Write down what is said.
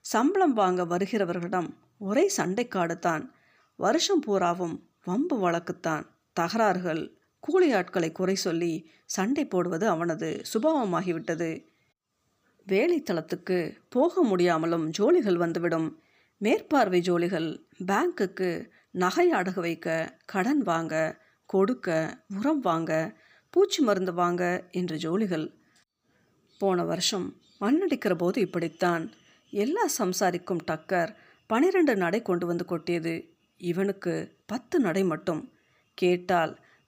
சம்பளம் வாங்க வருகிறவர்களிடம் ஒரே சண்டைக்காடு தான் வருஷம் பூராவும் வம்பு வழக்குத்தான் தகராறுகள் கூலி ஆட்களை குறை சொல்லி சண்டை போடுவது அவனது சுபாவமாகிவிட்டது வேலைத்தளத்துக்கு போக முடியாமலும் ஜோலிகள் வந்துவிடும் மேற்பார்வை ஜோலிகள் பேங்க்குக்கு நகை அடகு வைக்க கடன் வாங்க கொடுக்க உரம் வாங்க பூச்சி மருந்து வாங்க என்று ஜோலிகள் போன வருஷம் மண்ணடிக்கிற போது இப்படித்தான் எல்லா சம்சாரிக்கும் டக்கர் பனிரெண்டு நாடை கொண்டு வந்து கொட்டியது இவனுக்கு பத்து நடை மட்டும் கேட்டால்